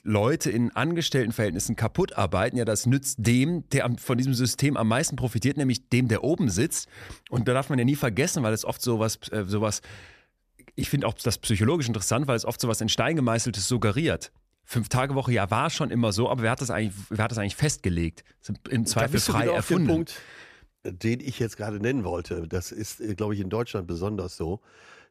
Leute in Angestelltenverhältnissen kaputt arbeiten? Ja, das nützt dem, der von diesem System am meisten profitiert, nämlich dem, der oben sitzt. Und da darf man ja nie vergessen, weil es oft sowas, was, ich finde auch das psychologisch interessant, weil es oft so was in Stein gemeißeltes suggeriert. Fünf-Tage-Woche, ja, war schon immer so, aber wer hat das eigentlich? Wer hat das eigentlich festgelegt? Im Zweifel da bist frei du genau erfunden. Auf den, Punkt, den ich jetzt gerade nennen wollte, das ist, glaube ich, in Deutschland besonders so,